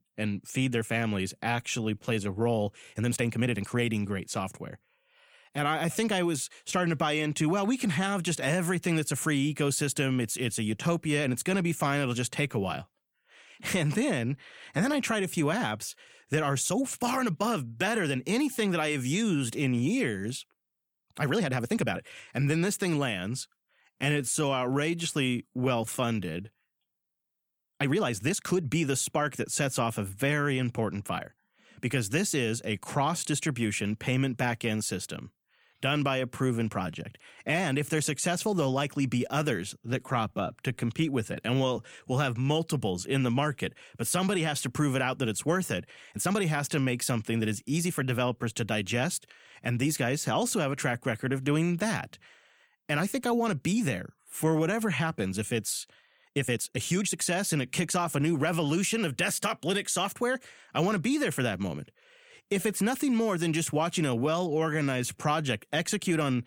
and feed their families actually plays a role in them staying committed and creating great software. And I, I think I was starting to buy into, well, we can have just everything that's a free ecosystem, it's, it's a utopia and it's going to be fine, it'll just take a while. And then and then I tried a few apps that are so far and above better than anything that I have used in years, I really had to have a think about it. And then this thing lands and it's so outrageously well funded, I realized this could be the spark that sets off a very important fire because this is a cross distribution payment back end system done by a proven project. And if they're successful, there'll likely be others that crop up to compete with it. And we'll we'll have multiples in the market, but somebody has to prove it out that it's worth it, and somebody has to make something that is easy for developers to digest, and these guys also have a track record of doing that. And I think I want to be there for whatever happens if it's if it's a huge success and it kicks off a new revolution of desktop Linux software, I want to be there for that moment if it's nothing more than just watching a well-organized project execute on